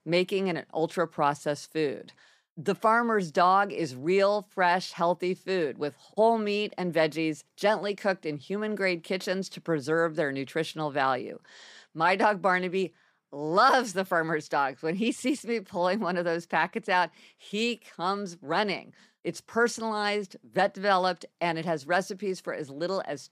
making it an ultra processed food. The farmer's dog is real, fresh, healthy food with whole meat and veggies gently cooked in human grade kitchens to preserve their nutritional value. My dog Barnaby loves the farmer's dogs. When he sees me pulling one of those packets out, he comes running. It's personalized, vet developed, and it has recipes for as little as